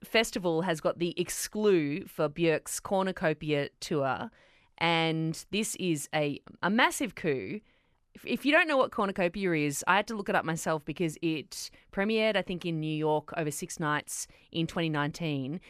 Festival has got the exclue for Bjork's cornucopia tour and this is a a massive coup. If you don't know what Cornucopia is, I had to look it up myself because it premiered, I think, in New York over six nights in 2019.